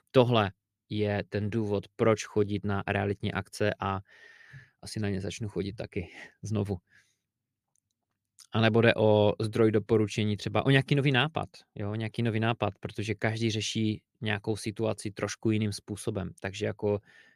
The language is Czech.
Tohle je ten důvod, proč chodit na realitní akce a asi na ně začnu chodit taky znovu. A nebo jde o zdroj doporučení třeba o nějaký nový nápad, jo, nějaký nový nápad, protože každý řeší nějakou situaci trošku jiným způsobem, takže jako